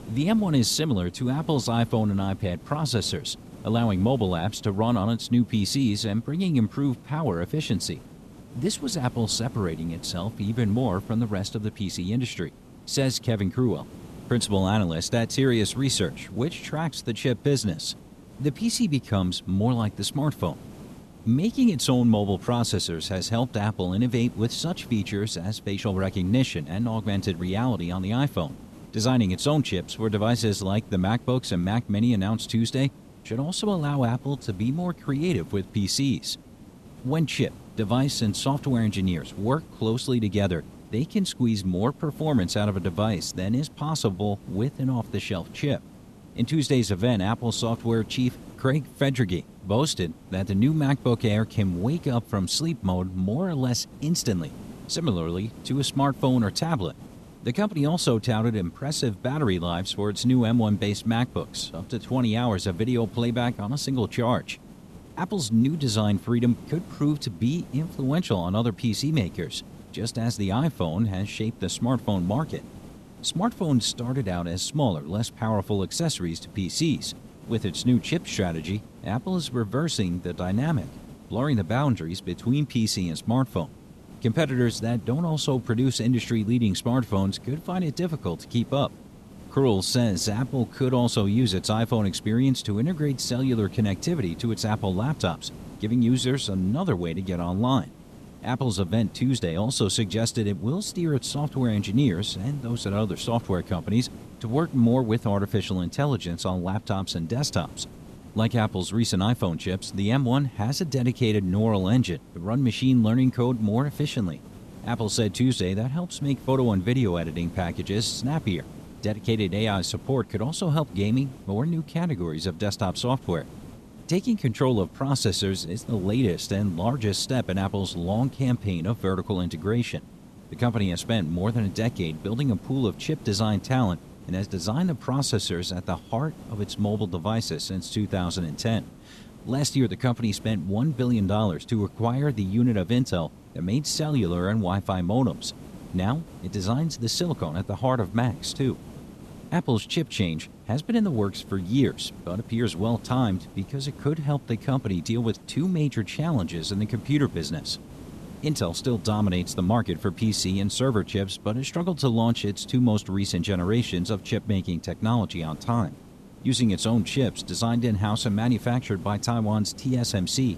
The M1 is similar to Apple's iPhone and iPad processors, allowing mobile apps to run on its new PCs and bringing improved power efficiency. This was Apple separating itself even more from the rest of the PC industry, says Kevin Crewell, principal analyst at Sirius Research, which tracks the chip business. The PC becomes more like the smartphone. Making its own mobile processors has helped Apple innovate with such features as facial recognition and augmented reality on the iPhone. Designing its own chips for devices like the MacBooks and Mac Mini announced Tuesday should also allow Apple to be more creative with PCs. When chip, device, and software engineers work closely together, they can squeeze more performance out of a device than is possible with an off the shelf chip. In Tuesday's event, Apple software chief Craig Federighi boasted that the new MacBook Air can wake up from sleep mode more or less instantly, similarly to a smartphone or tablet. The company also touted impressive battery lives for its new M1-based MacBooks, up to 20 hours of video playback on a single charge. Apple's new design freedom could prove to be influential on other PC makers, just as the iPhone has shaped the smartphone market smartphones started out as smaller less powerful accessories to pcs with its new chip strategy apple is reversing the dynamic blurring the boundaries between pc and smartphone competitors that don't also produce industry-leading smartphones could find it difficult to keep up krull says apple could also use its iphone experience to integrate cellular connectivity to its apple laptops giving users another way to get online Apple's event Tuesday also suggested it will steer its software engineers and those at other software companies to work more with artificial intelligence on laptops and desktops. Like Apple's recent iPhone chips, the M1 has a dedicated neural engine to run machine learning code more efficiently. Apple said Tuesday that helps make photo and video editing packages snappier. Dedicated AI support could also help gaming or new categories of desktop software. Taking control of processors is the latest and largest step in Apple's long campaign of vertical integration. The company has spent more than a decade building a pool of chip design talent and has designed the processors at the heart of its mobile devices since 2010. Last year, the company spent $1 billion to acquire the unit of Intel that made cellular and Wi Fi modems. Now, it designs the silicone at the heart of Macs, too. Apple's chip change has been in the works for years, but appears well timed because it could help the company deal with two major challenges in the computer business. Intel still dominates the market for PC and server chips, but has struggled to launch its two most recent generations of chip making technology on time. Using its own chips, designed in house and manufactured by Taiwan's TSMC,